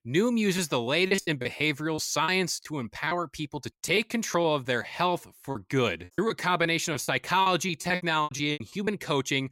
Noom uses the latest in behavioral science to empower people to take control of their health for good through a combination of psychology, technology, and human coaching